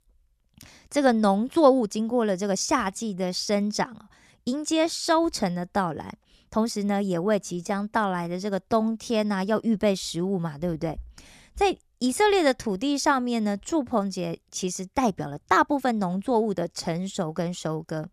这个农作物经过了这个夏季的生长，迎接收成的到来，同时呢，也为即将到来的这个冬天呢、啊，要预备食物嘛，对不对？在以色列的土地上面呢，祝蓬节其实代表了大部分农作物的成熟跟收割